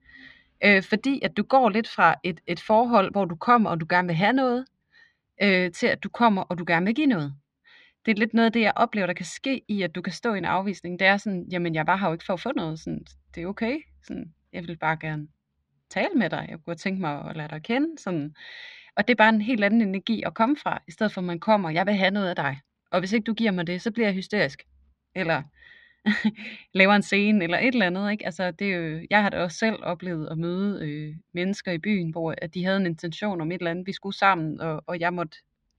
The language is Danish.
Øh, fordi at du går lidt fra et, et forhold, hvor du kommer, og du gerne vil have noget, øh, til at du kommer, og du gerne vil give noget. Det er lidt noget af det, jeg oplever, der kan ske, i at du kan stå i en afvisning. Det er sådan, jamen jeg bare har jo ikke fået noget. Sådan, det er okay. Sådan, jeg vil bare gerne tale med dig. Jeg kunne godt tænke mig at lade dig kende. Sådan. Og det er bare en helt anden energi at komme fra, i stedet for at man kommer, jeg vil have noget af dig. Og hvis ikke du giver mig det, så bliver jeg hysterisk. Eller laver en scene, eller et eller andet. Ikke? Altså, det er jo... Jeg har da også selv oplevet at møde øh, mennesker i byen, hvor at de havde en intention om et eller andet. Vi skulle sammen, og, og jeg måtte